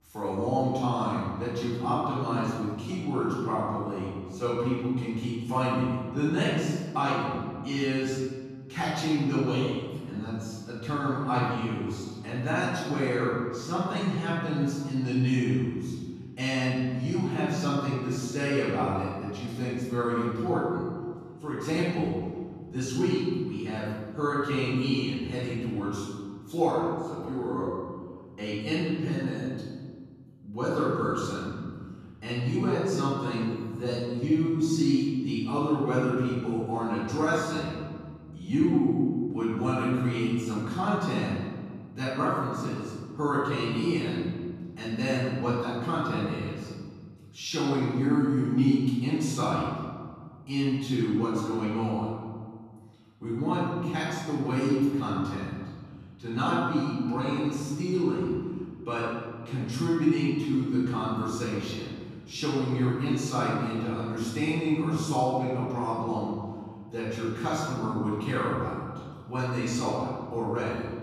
for a long time that you've optimized with keywords properly so people can keep finding it. The next item is catching the wave, and that's a term I've used, and that's where something happens in the news and you have something to say about it that you think is very important. For example, this week we have Hurricane Ian heading towards Florida. So if you're a a independent weather person, and you add something that you see the other weather people aren't addressing, you would want to create some content that references Hurricane Ian and then what that content is, showing your unique insight into what's going on. We want catch the wave content. To not be brand stealing, but contributing to the conversation, showing your insight into understanding or solving a problem that your customer would care about when they saw it or read it.